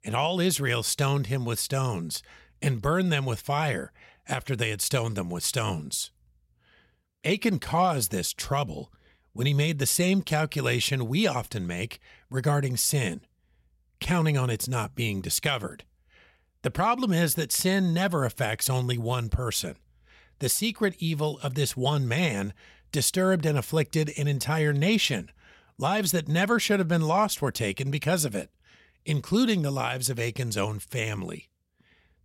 And all Israel stoned him with stones, and burned them with fire after they had stoned them with stones. Achan caused this trouble when he made the same calculation we often make regarding sin, counting on its not being discovered. The problem is that sin never affects only one person. The secret evil of this one man disturbed and afflicted an entire nation. Lives that never should have been lost were taken because of it, including the lives of Achan's own family.